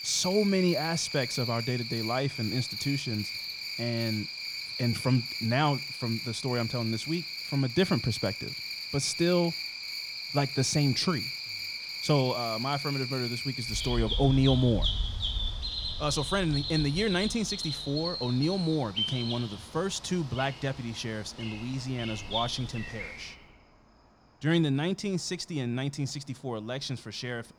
so many aspects of our day-to-day life and institutions and, and from now, from the story I'm telling this week, from a different perspective, but still like the same tree. Mm-hmm. So uh, my affirmative murder this week is the story of O'Neal Moore. Uh, so friend, in the, in the year 1964, O'Neal Moore became one of the first two black deputy sheriffs in Louisiana's Washington Parish. During the 1960 and 1964 elections for sheriff